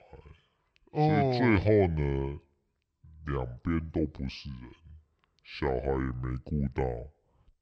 孩、呃，所以最后呢，两边都不是人，小孩也没顾到